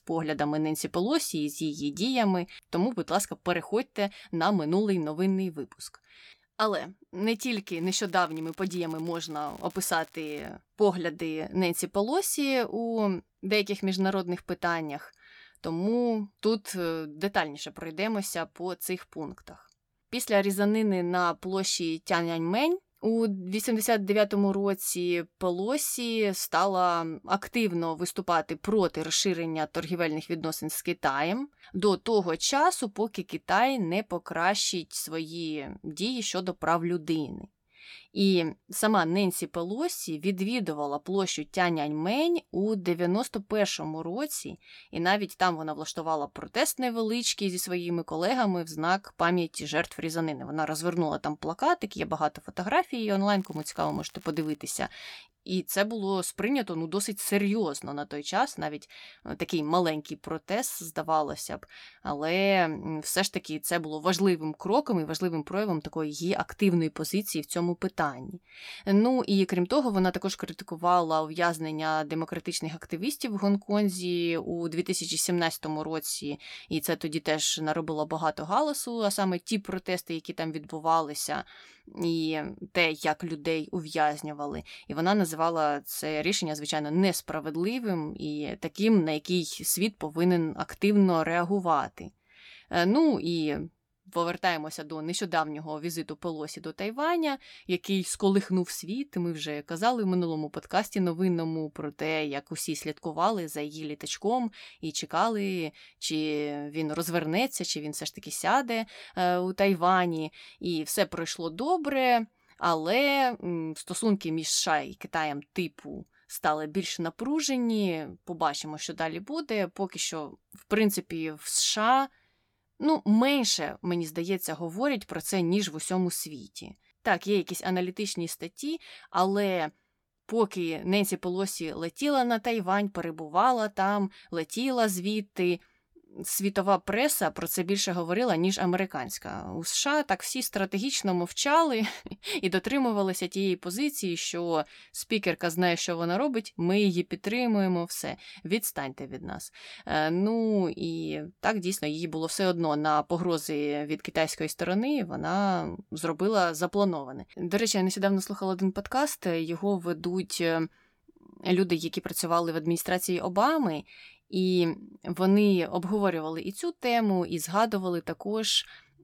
поглядами Ненці Полосі і з її діями. Тому, будь ласка, переходьте на минулий новинний випуск. Але не тільки нещодавніми подіями можна описати погляди Ненці Полосі у деяких міжнародних питаннях. Тому тут детальніше пройдемося по цих пунктах. Після різанини на площі Тяньаньмень у 89 році Пелосі стала активно виступати проти розширення торгівельних відносин з Китаєм до того часу, поки Китай не покращить свої дії щодо прав людини. І сама Ненсі Пелосі відвідувала площу Тяньаньмень Мень у 91-му році, і навіть там вона влаштувала протест невеличкий зі своїми колегами в знак пам'яті жертв Різанини. Вона розвернула там плакати, є багато фотографій онлайн, кому цікаво, можете подивитися. І це було сприйнято ну досить серйозно на той час, навіть ну, такий маленький протест, здавалося б, але все ж таки це було важливим кроком і важливим проявом такої її активної позиції в цьому питанні. Ну, і Крім того, вона також критикувала ув'язнення демократичних активістів в Гонконзі у 2017 році, і це тоді теж наробило багато галасу. А саме ті протести, які там відбувалися, і те, як людей ув'язнювали. і Вона називала це рішення, звичайно, несправедливим і таким, на який світ повинен активно реагувати. Ну, і... Повертаємося до нещодавнього візиту Полосі до Тайваня, який сколихнув світ. Ми вже казали в минулому подкасті новинному про те, як усі слідкували за її літачком і чекали, чи він розвернеться, чи він все ж таки сяде у Тайвані, і все пройшло добре. Але стосунки між США і Китаєм, типу, стали більш напружені. Побачимо, що далі буде. Поки що, в принципі, в США. Ну, менше, мені здається, говорять про це, ніж в усьому світі. Так, є якісь аналітичні статті, але поки Ненсі Полосі летіла на Тайвань, перебувала там, летіла звідти. Світова преса про це більше говорила, ніж американська. У США так всі стратегічно мовчали і дотримувалися тієї позиції, що спікерка знає, що вона робить, ми її підтримуємо, все, відстаньте від нас. Ну і так дійсно їй було все одно на погрози від китайської сторони, вона зробила заплановане. До речі, я нещодавно слухала один подкаст. Його ведуть люди, які працювали в адміністрації Обами. І вони обговорювали і цю тему, і згадували також,